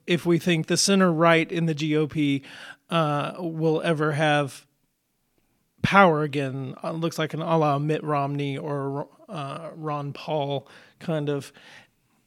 if we think the center right in the GOP uh, will ever have power again. It uh, looks like an a la Mitt Romney or uh, Ron Paul kind of.